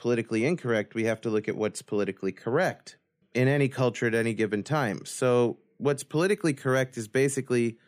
incorrect, we have to look at what's politically correct. In any culture at any given time. So what's politically correct is basically